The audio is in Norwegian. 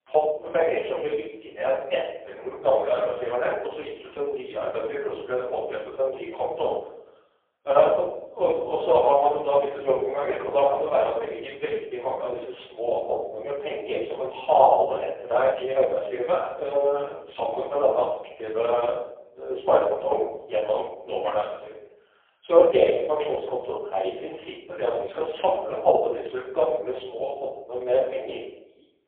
pott med penger som ble liggende igjen etter den gamle arbeidsgiveren din, og så gikk du til en ny arbeidsgiver, og så ble det opprettet til en ny konto. Uh, og, og, og så har man jo da byttet jobbomganger, og da kan det være at det ligger veldig mange av disse små pottene med penger som en hale etter deg i arbeidslivet, uh, sammen med denne aktive uh, sparekontoen gjennom nåværende arbeidsgiver. Så egen pensjonskonto er i prinsippet det at vi skal samle alle disse gamle, små pottene med penger i